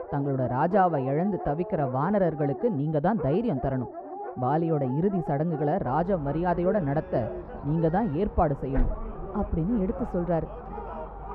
தங்களோட ராஜாவை இழந்து தவிக்கிற வானரர்களுக்கு நீங்கள் தான் தைரியம் தரணும் வாலியோட இறுதி சடங்குகளை ராஜ மரியாதையோட நடத்த நீங்கள் தான் ஏற்பாடு செய்யணும் அப்படின்னு எடுத்து சொல்கிறாரு